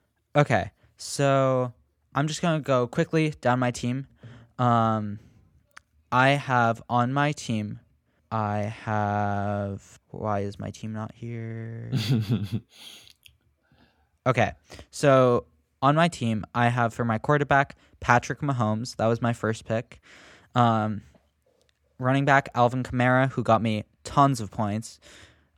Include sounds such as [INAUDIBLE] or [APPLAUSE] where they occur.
Okay, so I'm just going to go quickly down my team. Um, I have on my team, I have. Why is my team not here? [LAUGHS] okay, so. On my team, I have for my quarterback Patrick Mahomes. That was my first pick. Um, running back Alvin Kamara, who got me tons of points.